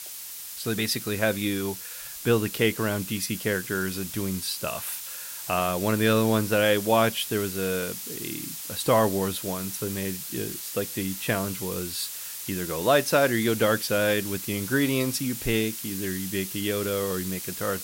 So they basically have you build a cake around DC characters and doing stuff. Uh, one of the other ones that I watched, there was a, a, a Star Wars one. So they made it's like the challenge was either go light side or you go dark side with the ingredients you pick. Either you bake a Yoda or you make a